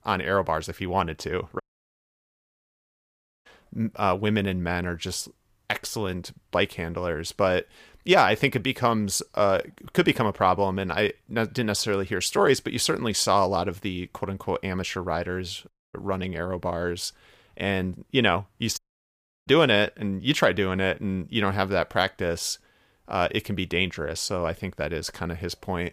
on aero bars if he wanted to, right? uh, women and men are just excellent bike handlers. But yeah, I think it becomes, uh, could become a problem. And I didn't necessarily hear stories, but you certainly saw a lot of the quote unquote amateur riders uh, running aero bars. And, you know, you see doing it and you try doing it and you don't have that practice. Uh, it can be dangerous. So I think that is kind of his point